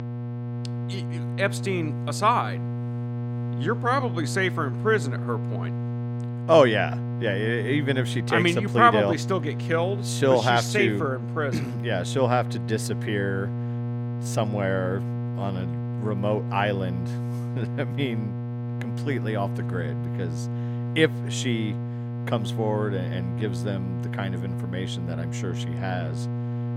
Epstein aside, you're probably safer in prison. At her point, oh yeah, yeah. Even if she takes, I mean, a you plea probably deal, still get killed. She'll but she's have safer to in prison. Yeah, she'll have to disappear somewhere on a remote island. I mean, completely off the grid. Because if she comes forward and gives them the kind of information that I'm sure she has,